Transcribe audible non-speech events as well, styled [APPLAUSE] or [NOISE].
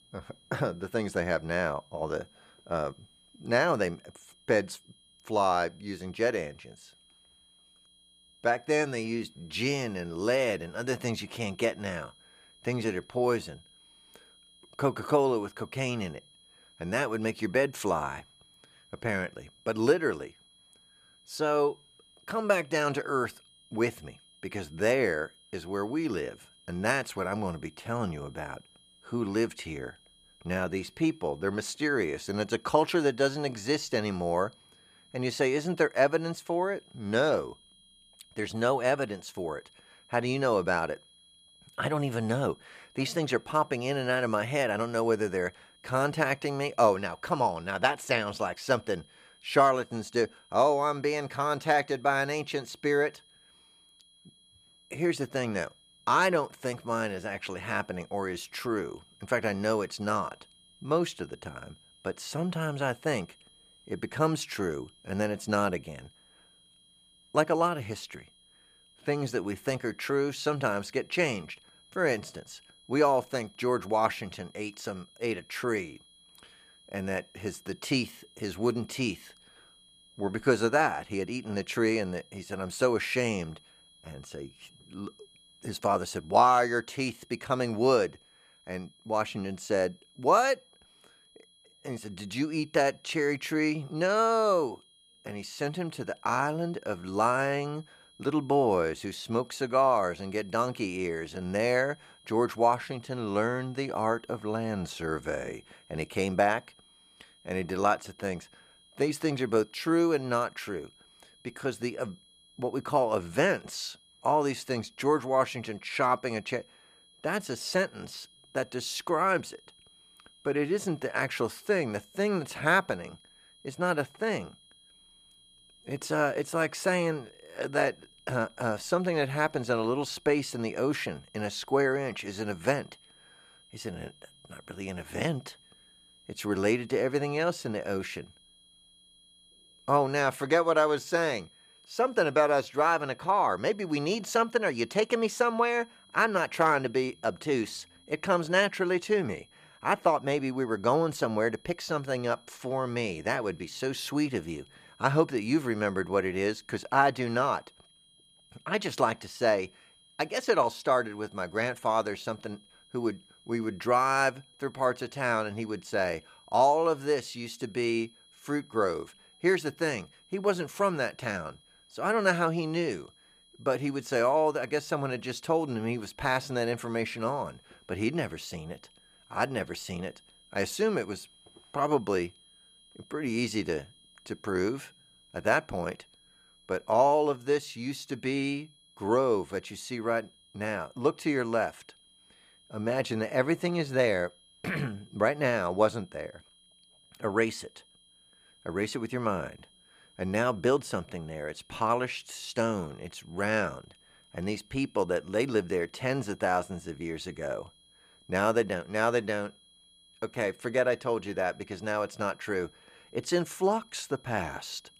[LAUGHS] the things they have now, all the, uh, now they, f- beds fly using jet engines. Back then they used gin and lead and other things you can't get now, things that are poison, Coca Cola with cocaine in it, and that would make your bed fly, apparently, but literally. So come back down to earth with me, because there is where we live, and that's what I'm going to be telling you about. Who lived here? Now, these people, they're mysterious, and it's a culture that doesn't exist anymore. And you say, Isn't there evidence for it? No, there's no evidence for it. How do you know about it? I don't even know. These things are popping in and out of my head. I don't know whether they're contacting me. Oh, now, come on. Now, that sounds like something charlatans do. Oh, I'm being contacted by an ancient spirit. Here's the thing, though. I don't think mine is actually happening or is true. In fact, I know it's not most of the time, but sometimes I think it becomes true and then it's not again. Like a lot of history, things that we think are true sometimes get changed. For instance, we all think George Washington ate some ate a tree and that his the teeth, his wooden teeth were because of that. He had eaten the tree and the, he said I'm so ashamed and say so his father said, "Why are your teeth becoming wood?" And Washington said, "What?" And he said, "Did you eat that cherry tree?" "No." And he sent him to the island of lying little boys who smoke cigars and get donkey ears, and there George Washington learned the art of land survey, and he came back, and he did lots of things. These things are both true and not true because the what we call events all these things, George Washington chopping a chair. That's a sentence that describes it. But it isn't the actual thing. The thing that's happening is not a thing. It's, uh, it's like saying that uh, uh, something that happens in a little space in the ocean in a square inch is an event. It's not really an event, it's related to everything else in the ocean. Oh, now forget what I was saying. Something about us driving a car. Maybe we need something. Are you taking me somewhere? I'm not trying to be obtuse. It comes naturally to me. I thought maybe we were going somewhere to pick something up for me. That would be so sweet of you. I hope that you've remembered what it is, because I do not. I just like to say, I guess it all started with my grandfather something who would, we would drive through parts of town and he would say, All of this used to be Fruit Grove. Here's the thing he wasn't from that town so i don't know how he knew but he would say oh i guess someone had just told him he was passing that information on but he'd never seen it i'd never seen it i assume it was probably pretty easy to to prove at that point but all of this used to be grove that you see right now look to your left imagine that everything is there [CLEARS THROAT] right now wasn't there erase it erase it with your mind. And now build something there. It's polished stone. It's round. And these people that they lived there tens of thousands of years ago, now they don't. Now they don't. Okay, forget I told you that because now it's not true. It's in flux, the past.